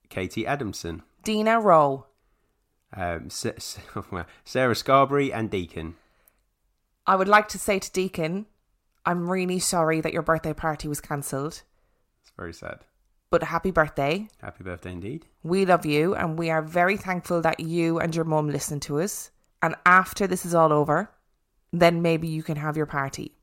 Katie Adamson, Dina Roll, um, Sarah Scarberry, and Deacon. I would like to say to Deacon, I'm really sorry that your birthday party was cancelled. It's very sad. But happy birthday. Happy birthday indeed. We love you and we are very thankful that you and your mum listened to us. And after this is all over, then maybe you can have your party.